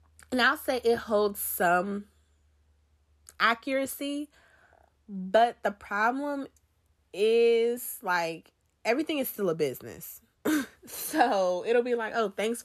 and i'll say it holds some accuracy but the problem is like Everything is still a business. so it'll be like, oh, thanks